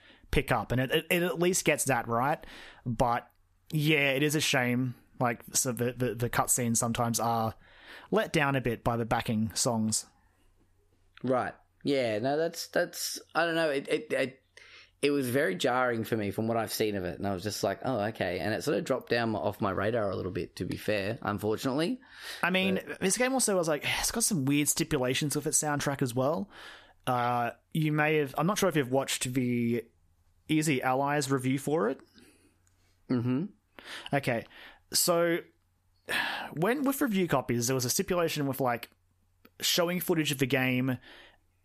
pick up and it, it, it at least gets that right but yeah it is a shame like so the, the, the cutscenes sometimes are let down a bit by the backing songs right yeah no that's that's i don't know it, it, it- it was very jarring for me from what I've seen of it, and I was just like, oh, okay. And it sort of dropped down off my radar a little bit, to be fair, unfortunately. I mean, but- this game also was like it's got some weird stipulations with its soundtrack as well. Uh, you may have I'm not sure if you've watched the Easy Allies review for it. Mm-hmm. Okay. So when with review copies there was a stipulation with like showing footage of the game